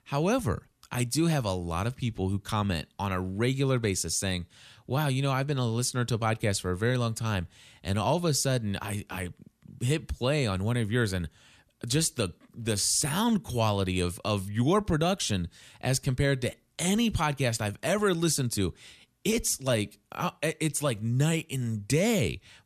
However, I do have a lot of people who comment on a regular basis saying, Wow, you know, I've been a listener to a podcast for a very long time. And all of a sudden I, I hit play on one of yours and just the the sound quality of of your production as compared to any podcast I've ever listened to it's like it's like night and day